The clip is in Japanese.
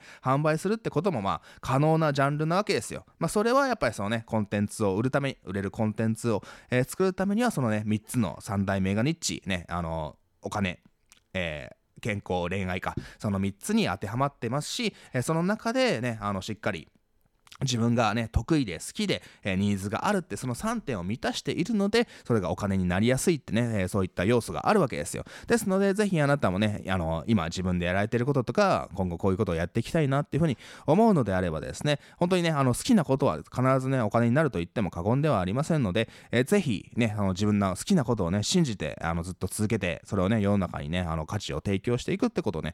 販売するってこともまあ可能なジャンルなわけですよ。まあそれはやっぱりそのねコンテンツを売るために売れるコンテンツを、えー、作るためにはそのね3つの三大メガニッチねあのー、お金、えー、健康恋愛かその3つに当てはまってますしその中でねあのしっかり自分がね、得意で好きで、えー、ニーズがあるって、その3点を満たしているので、それがお金になりやすいってね、えー、そういった要素があるわけですよ。ですので、ぜひあなたもね、あのー、今自分でやられていることとか、今後こういうことをやっていきたいなっていうふうに思うのであればですね、本当にね、あの好きなことは必ずね、お金になると言っても過言ではありませんので、えー、ぜひね、あの自分の好きなことをね、信じて、あのずっと続けて、それをね、世の中にね、あの価値を提供していくってことをね